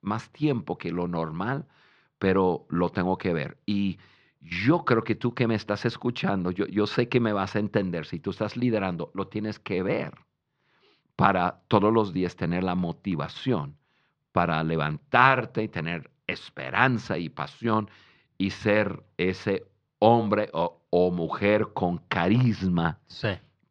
más tiempo que lo normal. Pero lo tengo que ver. Y yo creo que tú que me estás escuchando, yo, yo sé que me vas a entender. Si tú estás liderando, lo tienes que ver para todos los días tener la motivación, para levantarte y tener esperanza y pasión y ser ese hombre o, o mujer con carisma sí.